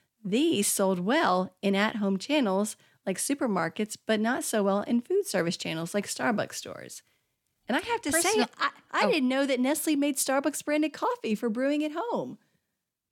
These sold well in at home channels like supermarkets, but not so well in food service channels like Starbucks stores. And I have to Personal, say, I, I oh. didn't know that Nestle made Starbucks branded coffee for brewing at home.